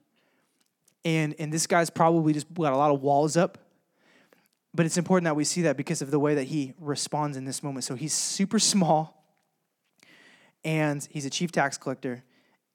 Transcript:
And and this guy's probably just got a lot of walls up. But it's important that we see that because of the way that he responds in this moment. So he's super small and he's a chief tax collector.